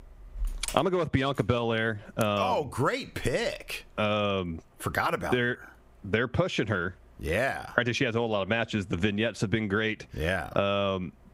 one... I'm gonna go with Bianca Belair. Um... Oh, great pick. Um, forgot about they're her. They're pushing her. Yeah. Right. She has a whole lot of matches. The vignettes have been great. Yeah. Um,